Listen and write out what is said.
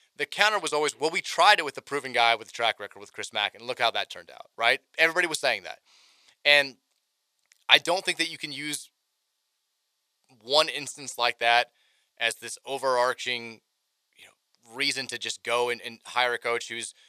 The counter was always, well, we tried it with the proven guy with the track record with Chris Mack, and look how that turned out. Right, everybody was saying that, and I don't think that you can use one instance like that as this overarching you know reason to just go and, and hire a coach who's